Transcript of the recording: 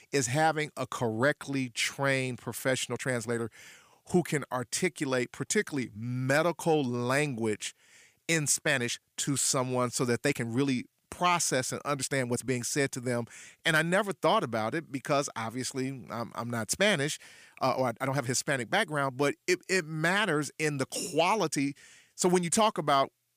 is having a correctly trained professional translator who can articulate, particularly medical language. In Spanish to someone so that they can really process and understand what's being said to them. And I never thought about it because obviously I'm, I'm not Spanish uh, or I, I don't have a Hispanic background, but it, it matters in the quality. So when you talk about.